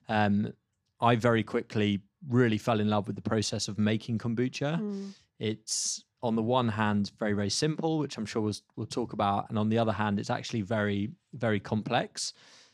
i very quickly really fell in love with the process of making kombucha mm. it's on the one hand very very simple which i'm sure we'll, we'll talk about and on the other hand it's actually very very complex